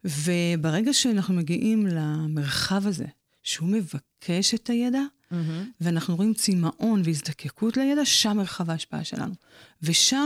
וברגע שאנחנו מגיעים למרחב הזה, שהוא מבקש את הידע, mm-hmm. ואנחנו רואים צמאון והזדקקות לידע, שם מרחב ההשפעה שלנו.